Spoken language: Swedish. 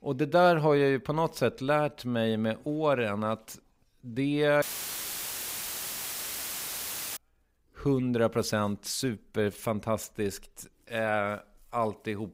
Och det där har jag ju på något sätt lärt mig med åren. att det 100% superfantastiskt eh,